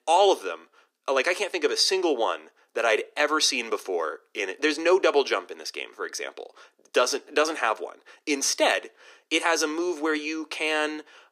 all of them. Like I can't think of a single one that I'd ever seen before. In it. there's no double jump in this game, for example. Doesn't doesn't have one. Instead, it has a move where you can